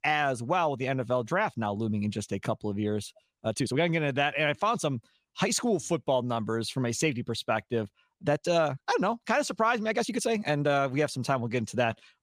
as well with the NFL draft now looming in just a couple of years, uh, too. So we're going to get into that. And I found some high school football numbers from a safety perspective that uh, I don't know, kind of surprised me, I guess you could say. And uh, we have some time. We'll get into that